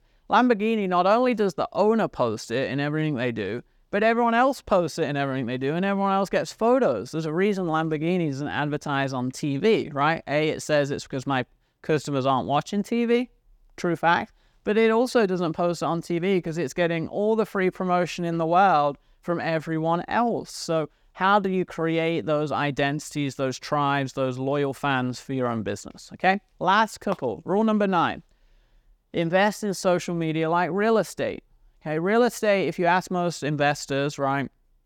Lamborghini, not only does the owner post it in everything they do, but everyone else posts it in everything they do, and everyone else gets photos. There's a reason Lamborghini doesn't advertise on TV, right? A, it says it's because my customers aren't watching TV, true fact but it also doesn't post it on tv because it's getting all the free promotion in the world from everyone else. So how do you create those identities, those tribes, those loyal fans for your own business, okay? Last couple, rule number 9. Invest in social media like real estate. Okay, real estate, if you ask most investors, right,